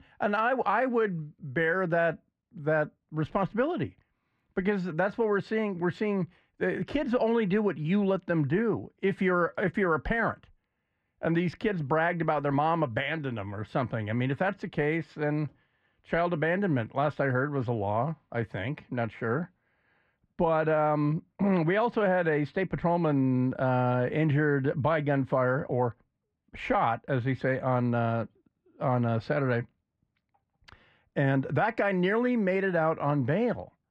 and I, I would bear that that responsibility because that's what we're seeing. We're seeing the kids only do what you let them do if you're if you're a parent, and these kids bragged about their mom abandoned them or something. I mean, if that's the case, then child abandonment, last I heard was a law, I think, not sure. But um, we also had a state patrolman uh, injured by gunfire or shot, as they say, on uh, on a Saturday. And that guy nearly made it out on bail,